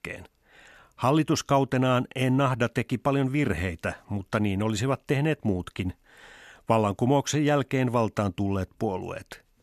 Hallituskautenaan En-Nahda teki paljon virheitä, mutta niin olisivat tehneet muutkin vallankumouksen jälkeen valtaan tulleet puolueet.